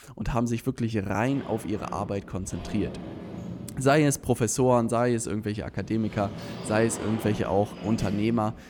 und haben sich wirklich rein auf ihre Arbeit konzentriert. Sei es Professoren, sei es irgendwelche Akademiker, sei es irgendwelche auch Unternehmer,